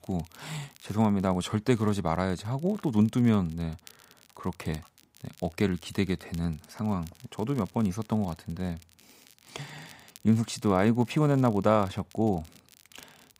죄송합니다 하고 절대 그러지 말아야지 하고 또눈 뜨면 네. 그렇게 네, 어깨를 기대게 되는 상황. 저도 몇번 있었던 것 같은데. 윤숙 씨도 아이고 피곤했나 보다 하셨고,